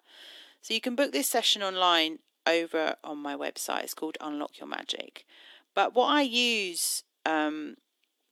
so you can book this session online over on my website it's called unlock your magic but what i use um,